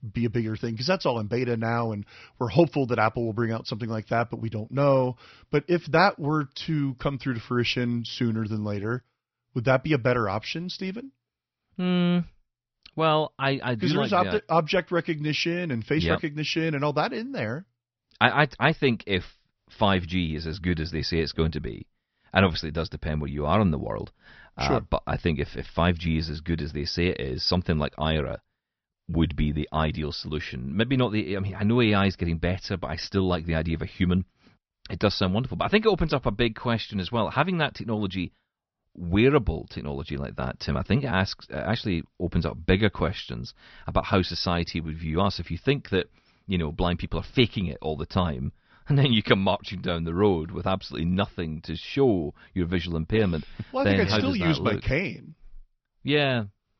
be a bigger thing? Because that's all in beta now, and we're hopeful that Apple will bring out something like that, but we don't know. But if that were to come through to fruition sooner than later, would that be a better option, Stephen? Hmm. Well, I because there's like, ob- object recognition and face yep. recognition and all that in there. I, I I think if 5G is as good as they say it's going to be, and obviously it does depend where you are in the world. Sure. Uh, but I think if if 5G is as good as they say it is, something like Ira would be the ideal solution. Maybe not the. I mean, I know AI is getting better, but I still like the idea of a human. It does sound wonderful, but I think it opens up a big question as well. Having that technology. Wearable technology like that, Tim. I think it asks, it actually, opens up bigger questions about how society would view us if you think that you know blind people are faking it all the time, and then you come marching down the road with absolutely nothing to show your visual impairment. Well, then I think how I'd still use my look? cane. Yeah,